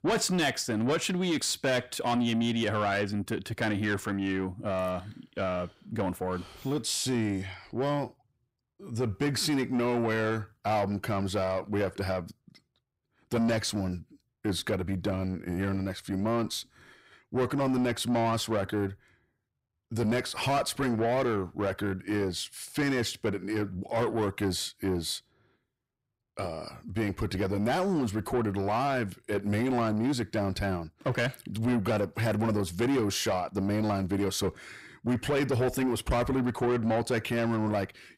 what's next then? What should we expect on the immediate horizon to, to kind of hear from you uh uh going forward? Let's see. Well, the big scenic nowhere album comes out. We have to have the next one is gotta be done here in the next few months. Working on the next Moss record. The next Hot Spring Water record is finished, but it, it, artwork is, is uh, being put together. And that one was recorded live at Mainline Music downtown. Okay. We got a, had one of those videos shot, the mainline video. So we played the whole thing. It was properly recorded, multi camera, and we're like,